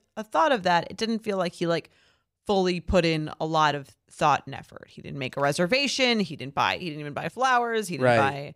a thought of that, it didn't feel like he like fully put in a lot of thought and effort he didn't make a reservation he didn't buy he didn't even buy flowers he didn't right. buy